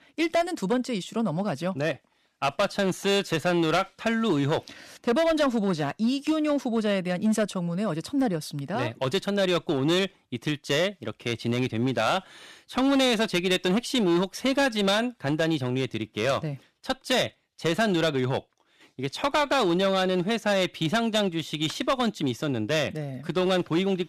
일단은 두 번째 이슈로 넘어가죠. 네. 아빠 찬스 재산 누락 탈루 의혹. 대법원장 후보자 이균용 후보자에 대한 인사청문회 어제 첫날이었습니다. 네. 어제 첫날이었고 오늘 이틀째 이렇게 진행이 됩니다. 청문회에서 제기됐던 핵심 의혹 세 가지만 간단히 정리해 드릴게요. 네. 첫째, 재산 누락 의혹. 이게 처가가 운영하는 회사의 비상장 주식이 10억 원쯤 있었는데 네. 그동안 고위